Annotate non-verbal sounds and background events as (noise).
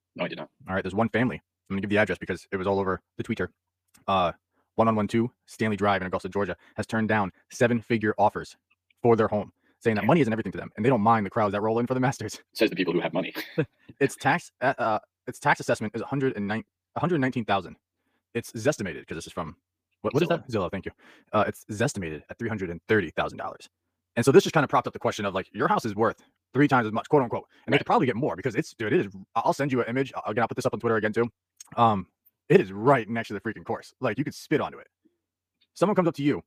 no i did not all right, there's one family. I'm going to give the address because it was all over the tweeter. Uh 1112 Stanley Drive in Augusta, Georgia has turned down seven-figure offers for their home, saying that Damn. money isn't everything to them and they don't mind the crowds that roll in for the Masters. Says the people who have money. (laughs) (laughs) it's tax at, uh it's tax assessment is hundred and nine. 119,000. It's estimated because this is from what what Zillow. is that Zillow? Thank you. Uh, it's estimated at $330,000. And so this just kind of propped up the question of like, your house is worth three times as much, quote unquote. And right. they could probably get more because it's, dude, it is. I'll send you an image I'll, again. I'll put this up on Twitter again, too. Um, it is right next to the freaking course. Like you could spit onto it. Someone comes up to you,